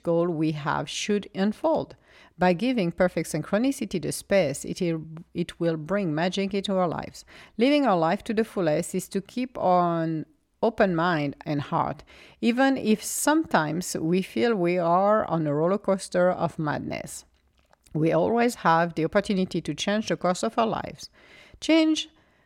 goal we have should unfold. By giving perfect synchronicity the space, it will bring magic into our lives. Living our life to the fullest is to keep on open mind and heart, even if sometimes we feel we are on a roller coaster of madness. We always have the opportunity to change the course of our lives. Change